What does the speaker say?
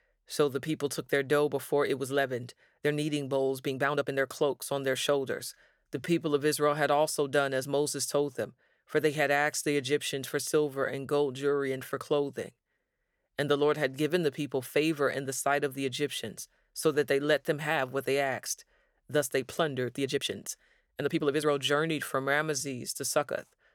So the people took their dough before it was leavened, their kneading bowls being bound up in their cloaks on their shoulders. The people of Israel had also done as Moses told them for they had asked the egyptians for silver and gold jewelry and for clothing and the lord had given the people favor in the sight of the egyptians so that they let them have what they asked thus they plundered the egyptians and the people of israel journeyed from ramesses to succoth